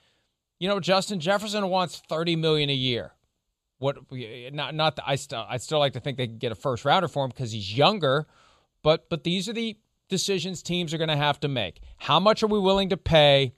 you know, Justin Jefferson wants 30 million a year. What not not the, I still I'd still like to think they can get a first rounder for him because he's younger. But but these are the decisions teams are gonna have to make. How much are we willing to pay